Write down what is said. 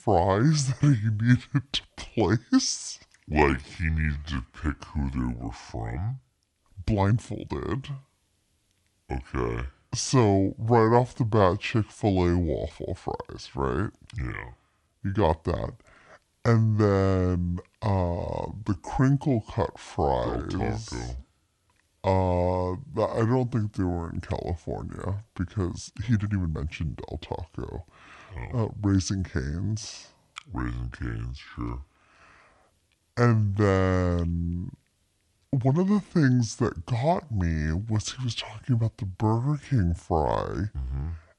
that he needed to place. Like he needed to pick who they were from? Blindfolded. Okay. So, right off the bat, Chick fil A waffle fries, right? Yeah. You got that. And then uh, the crinkle cut fries. Del Taco. Uh, I don't think they were in California because he oh. didn't even mention Del Taco. Oh. Uh, Raising canes. Raising canes, sure. And then one of the things that got me was he was talking about the Burger King fry.